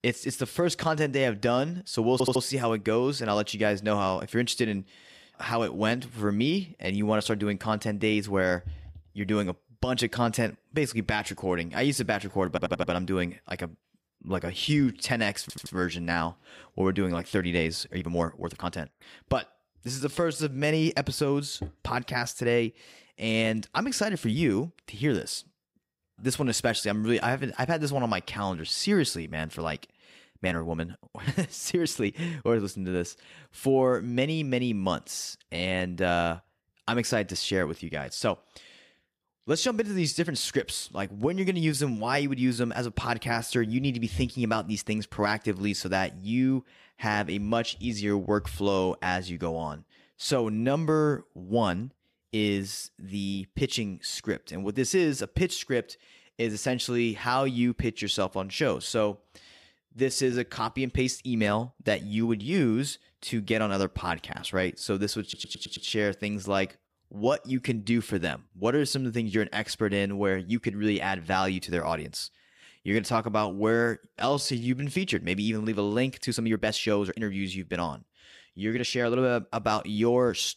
it's, it's the first content day I've done. So we'll see how it goes. And I'll let you guys know how, if you're interested in how it went for me and you want to start doing content days where you're doing a bunch of content, basically batch recording. I used to batch record, but I'm doing like a like a huge 10x version now where we're doing like 30 days or even more worth of content. But this is the first of many episodes podcast today. And I'm excited for you to hear this. This one especially I'm really I haven't I've had this one on my calendar seriously man for like man or woman. Or, seriously or listen to this for many many months. And uh I'm excited to share it with you guys. So Let's jump into these different scripts, like when you're going to use them, why you would use them as a podcaster. You need to be thinking about these things proactively so that you have a much easier workflow as you go on. So number one is the pitching script. And what this is, a pitch script is essentially how you pitch yourself on shows. So this is a copy and paste email that you would use to get on other podcasts, right? So this would share things like, what you can do for them. What are some of the things you're an expert in where you could really add value to their audience? You're going to talk about where else have you been featured, maybe even leave a link to some of your best shows or interviews you've been on. You're going to share a little bit about your